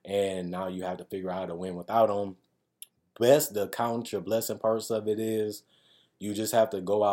And now you have to figure out how to win without him best the counter blessing parts of it is you just have to go